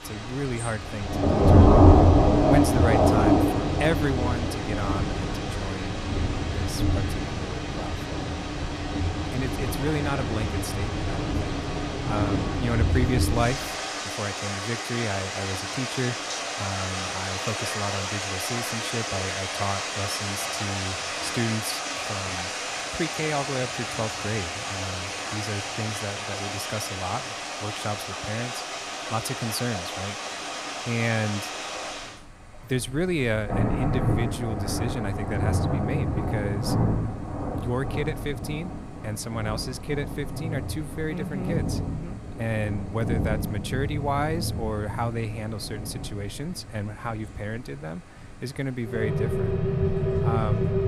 a really hard thing to determine when's the right time for everyone to get on and to join this particular platform. And it's it's really not a blanket statement, I don't think. Um, you know, in a previous life before I came to Victory, I I was a teacher. Um, I focused a lot on digital citizenship. I, I taught lessons to students from pre K all the way up through twelfth grade. Um, these are things that, that we discuss a lot, workshops with parents, lots of concerns, right? And there's really a an individual decision, I think, that has to be made because your kid at fifteen and someone else's kid at fifteen are two very mm-hmm. different kids. Mm-hmm. And whether that's maturity wise or how they handle certain situations and how you've parented them is going to be very different. Um